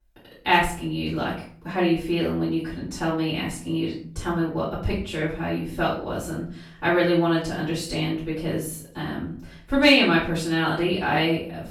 asking you like, how do you feel and when you couldn't tell me, asking you to tell me what a picture of how you felt was. And I really wanted to understand because um, for me and my personality, I